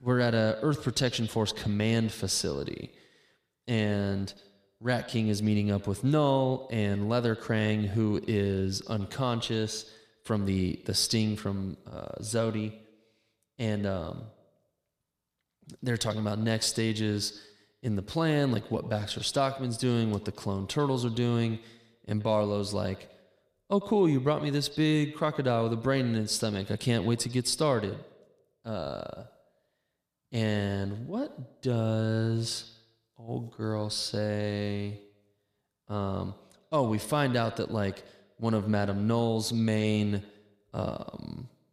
we're at a earth protection force command facility and rat king is meeting up with null and leather Krang, who is unconscious from the the sting from uh zodi and um they're talking about next stages in the plan, like what Baxter Stockman's doing, what the clone turtles are doing, and Barlow's like, oh cool, you brought me this big crocodile with a brain in its stomach. I can't wait to get started. Uh and what does Old Girl say? Um oh we find out that like one of Madame Null's main um